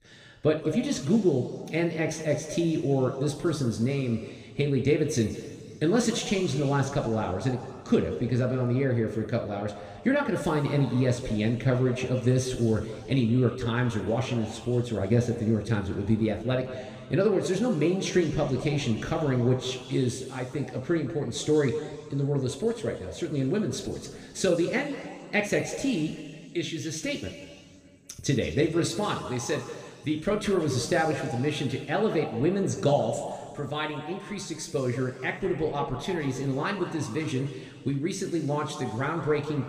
but if you just google nxxt or this person's name haley davidson unless it's changed in the last couple of hours and it could have because i've been on the air here for a couple of hours you're not going to find any espn coverage of this or any new york times or washington sports or i guess at the new york times it would be the athletic in other words there's no mainstream publication covering which is i think a pretty important story in the world of sports right now, certainly in women's sports. So, the NXXT issues a statement today. They've responded. They said the Pro Tour was established with a mission to elevate women's golf, providing increased exposure and equitable opportunities. In line with this vision, we recently launched the groundbreaking